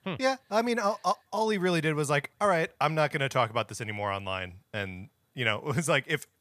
hmm. yeah, I mean, all, all he really did was like, "All right, I'm not going to talk about this anymore online." And you know, it was like, if